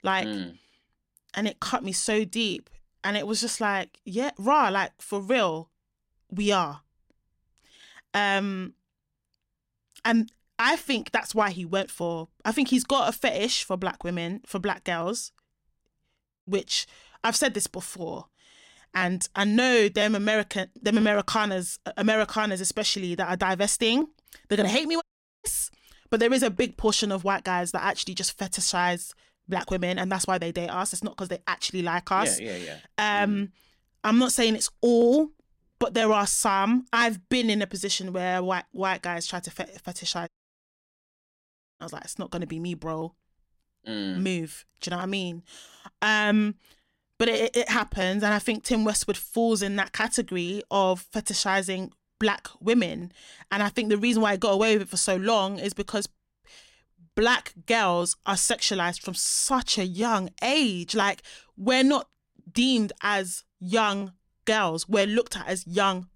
Like mm. and it cut me so deep. And it was just like, yeah, rah, like for real, we are. Um and I think that's why he went for I think he's got a fetish for black women, for black girls, which I've said this before. And I know them American them Americanas, Americanas especially that are divesting, they're gonna hate me when this. But there is a big portion of white guys that actually just fetishize black women, and that's why they date us. It's not because they actually like us. Yeah, yeah, yeah. Mm-hmm. Um, I'm not saying it's all, but there are some. I've been in a position where white white guys try to fet- fetishize and I was like, it's not going to be me, bro. Mm. Move. Do you know what I mean? Um, but it it happens, and I think Tim Westwood falls in that category of fetishizing. Black women. And I think the reason why I got away with it for so long is because black girls are sexualized from such a young age. Like, we're not deemed as young girls, we're looked at as young